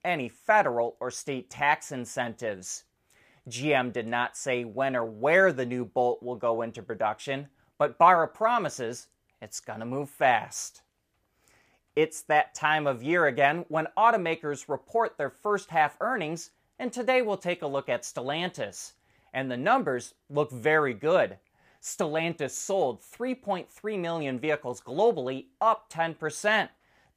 any federal or state tax incentives. GM did not say when or where the new Bolt will go into production, but Barra promises it's gonna move fast. It's that time of year again when automakers report their first half earnings and today we'll take a look at Stellantis and the numbers look very good. Stellantis sold 3.3 million vehicles globally, up